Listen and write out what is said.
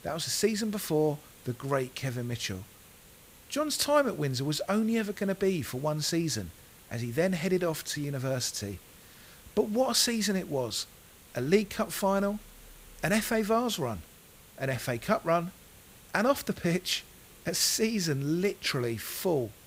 That was the season before the great Kevin Mitchell. John's time at Windsor was only ever going to be for one season, as he then headed off to university. But what a season it was! A League Cup final, an FA Vars run, an FA Cup run. And off the pitch, a season literally full